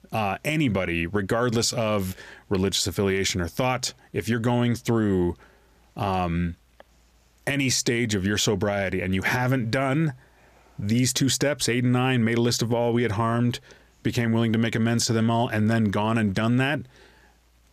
uh, anybody, regardless of religious affiliation or thought, if you're going through um, any stage of your sobriety and you haven't done these two steps, eight and nine, made a list of all we had harmed, became willing to make amends to them all, and then gone and done that,